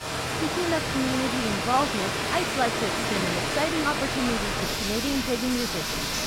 Speaking of community involvement, I'd like to extend an exciting opportunity to Canadian pagan musicians.